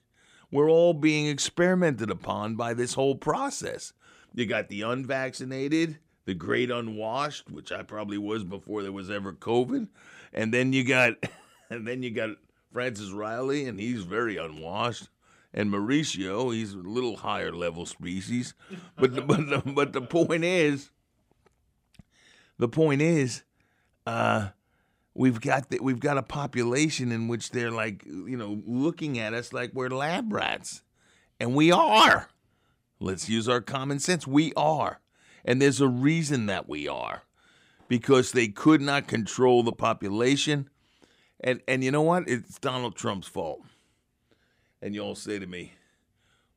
We're all being experimented upon by this whole process. You got the unvaccinated, the great unwashed, which I probably was before there was ever covid, and then you got and then you got Francis Riley and he's very unwashed. And Mauricio, he's a little higher level species, but the, but, the, but the point is, the point is, uh, we've got the, we've got a population in which they're like you know looking at us like we're lab rats, and we are. Let's use our common sense. We are, and there's a reason that we are, because they could not control the population, and and you know what? It's Donald Trump's fault. And y'all say to me,